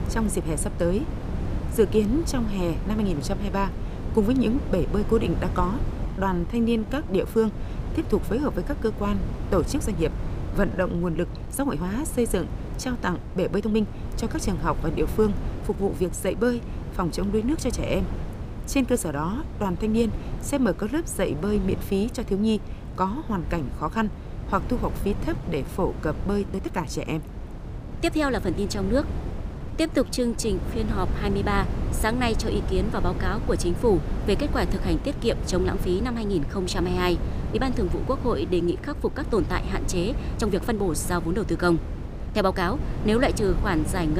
trong dịp hè sắp tới. Dự kiến trong hè năm 2023, cùng với những bể bơi cố định đã có, đoàn thanh niên các địa phương tiếp tục phối hợp với các cơ quan, tổ chức doanh nghiệp, vận động nguồn lực, xã hội hóa xây dựng trao tặng bể bơi thông minh cho các trường học và địa phương phục vụ việc dạy bơi, phòng chống đuối nước cho trẻ em. Trên cơ sở đó, đoàn thanh niên sẽ mở các lớp dạy bơi miễn phí cho thiếu nhi có hoàn cảnh khó khăn hoặc thu học phí thấp để phổ cập bơi tới tất cả trẻ em. Tiếp theo là phần tin trong nước. Tiếp tục chương trình phiên họp 23 sáng nay cho ý kiến và báo cáo của chính phủ về kết quả thực hành tiết kiệm chống lãng phí năm 2022. Ủy ban Thường vụ Quốc hội đề nghị khắc phục các tồn tại hạn chế trong việc phân bổ giao vốn đầu tư công. Theo báo cáo, nếu loại trừ khoản giải